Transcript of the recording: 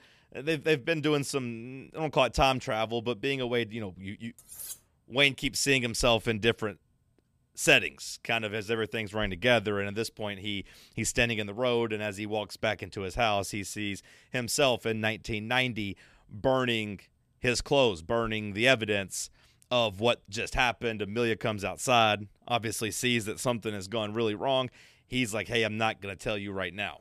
they've, they've been doing some, I don't call it time travel, but being a way, you know, you, you Wayne keeps seeing himself in different settings, kind of as everything's running together. And at this point, he he's standing in the road, and as he walks back into his house, he sees himself in 1990 burning his clothes, burning the evidence of what just happened. Amelia comes outside, obviously sees that something has gone really wrong. He's like, hey, I'm not gonna tell you right now.